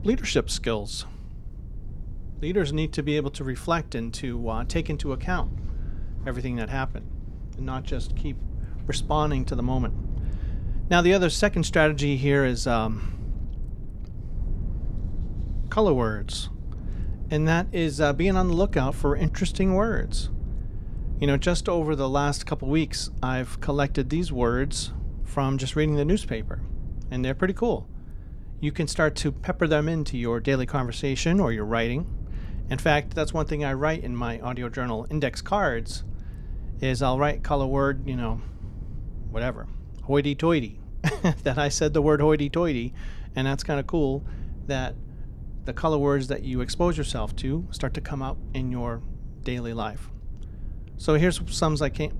leadership skills. Leaders need to be able to reflect and to uh, take into account everything that happened and not just keep responding to the moment. Now, the other second strategy here is um, color words, and that is uh, being on the lookout for interesting words you know just over the last couple of weeks i've collected these words from just reading the newspaper and they're pretty cool you can start to pepper them into your daily conversation or your writing in fact that's one thing i write in my audio journal index cards is i'll write color word you know whatever hoity-toity that i said the word hoity-toity and that's kind of cool that the color words that you expose yourself to start to come up in your daily life so here's